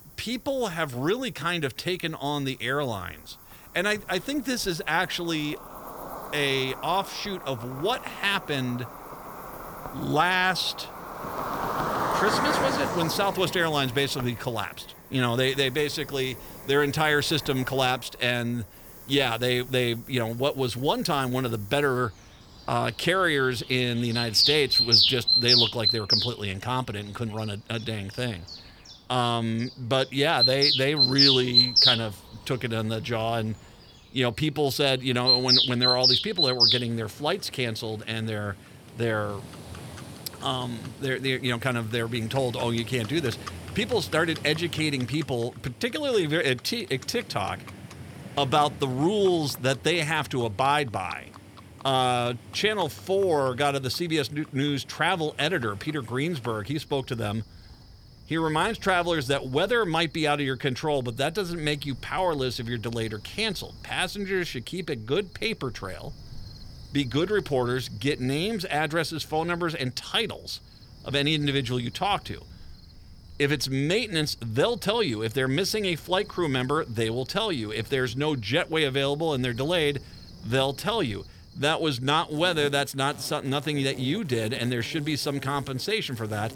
people have really kind of taken on the airlines. And I, I think this is actually a offshoot of what happened last christmas was it when southwest airlines basically collapsed you know they they basically their entire system collapsed and yeah they they you know what was one time one of the better uh carriers in the united states was just they looked like they were completely incompetent and couldn't run a, a dang thing um but yeah they they really kind of took it on the jaw and you know people said you know when when there are all these people that were getting their flights canceled and they're their um they they you know kind of they're being told oh you can't do this people started educating people particularly at TikTok about the rules that they have to abide by uh channel 4 got to the CBS news travel editor Peter Greensberg. he spoke to them He reminds travelers that weather might be out of your control, but that doesn't make you powerless if you're delayed or canceled. Passengers should keep a good paper trail, be good reporters, get names, addresses, phone numbers, and titles of any individual you talk to. If it's maintenance, they'll tell you. If they're missing a flight crew member, they will tell you. If there's no jetway available and they're delayed, they'll tell you that was not weather that's not something nothing that you did and there should be some compensation for that